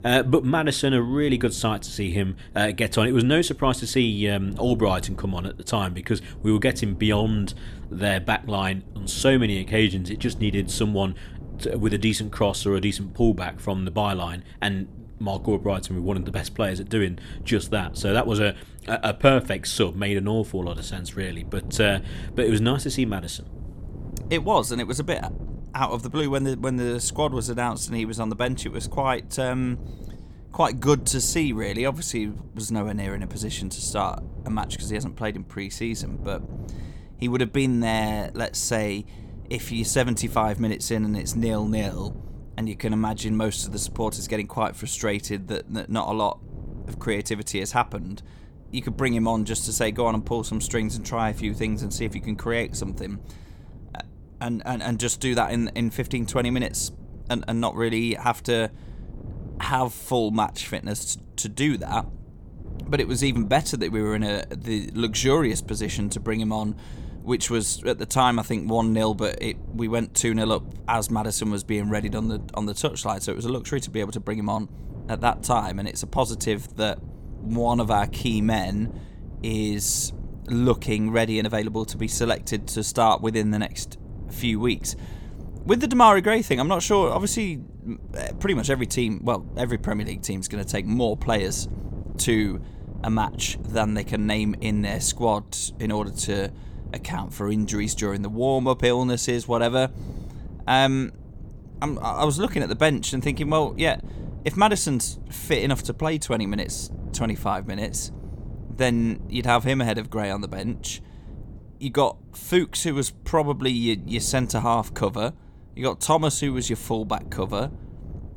Uh, but Madison, a really good sight to see him uh, get on. It was no surprise to see um, Albrighton come on at the time because we were getting beyond their back line on so many occasions. It just needed someone to, with a decent cross or a decent pullback from the byline, and Mark Albrighton was one of the best players at doing just that. So that was a, a perfect sub, made an awful lot of sense, really. But uh, but it was nice to see Madison. It was, and it was a bit. Out of the blue, when the when the squad was announced and he was on the bench, it was quite um, quite good to see, really. Obviously, he was nowhere near in a position to start a match because he hasn't played in pre season. But he would have been there, let's say, if you're 75 minutes in and it's nil nil, and you can imagine most of the supporters getting quite frustrated that, that not a lot of creativity has happened, you could bring him on just to say, Go on and pull some strings and try a few things and see if you can create something. And, and, and just do that in, in 15, 20 minutes and, and not really have to have full match fitness to, to do that. But it was even better that we were in a the luxurious position to bring him on, which was at the time, I think, 1 0, but it we went 2 0 up as Madison was being readied on the, on the touchline. So it was a luxury to be able to bring him on at that time. And it's a positive that one of our key men is looking, ready, and available to be selected to start within the next. Few weeks with the Damari Gray thing, I'm not sure. Obviously, pretty much every team well, every Premier League team is going to take more players to a match than they can name in their squad in order to account for injuries during the warm up illnesses. Whatever. Um, I'm, I was looking at the bench and thinking, well, yeah, if Madison's fit enough to play 20 minutes, 25 minutes, then you'd have him ahead of Gray on the bench. You got Fuchs, who was probably your, your centre half cover. You got Thomas, who was your full-back cover.